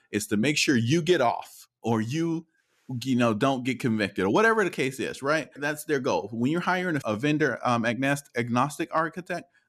is to make sure you get off or you you know don't get convicted or whatever the case is right that's their goal when you're hiring a vendor um agnostic architect